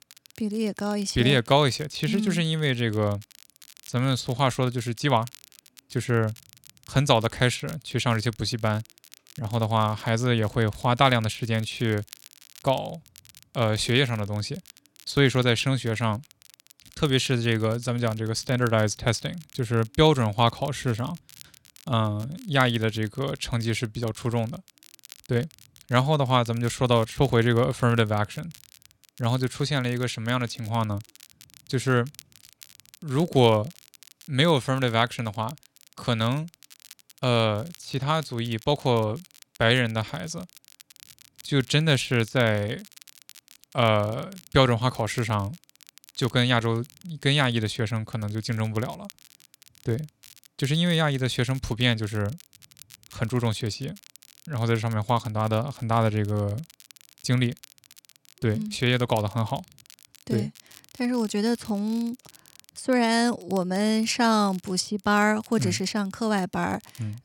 ，比例也高一些，比例也高一些。其实就是因为这个，嗯、咱们俗话说的就是“鸡娃”，就是很早的开始去上这些补习班，然后的话，孩子也会花大量的时间去搞呃学业上的东西。所以说，在升学上，特别是这个咱们讲这个 standardized testing，就是标准化考试上，嗯、呃，亚裔的这个成绩是比较出众的，对。然后的话，咱们就说到收回这个 affirmative action，然后就出现了一个什么样的情况呢？就是如果没有 affirmative action 的话，可能呃其他族裔，包括白人的孩子，就真的是在呃标准化考试上，就跟亚洲跟亚裔的学生可能就竞争不了了。对，就是因为亚裔的学生普遍就是很注重学习。然后在这上面花很大的、很大的这个精力，对、嗯、学业都搞得很好。对，对但是我觉得从，从虽然我们上补习班儿或者是上课外班儿，嗯